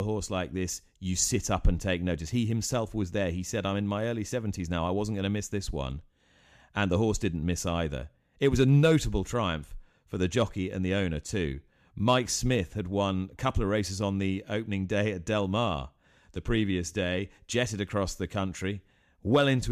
horse like this, you sit up and take notice. He himself was there. He said, I'm in my early 70s now. I wasn't going to miss this one. And the horse didn't miss either. It was a notable triumph for the jockey and the owner, too. Mike Smith had won a couple of races on the opening day at Del Mar the previous day, jetted across the country, well into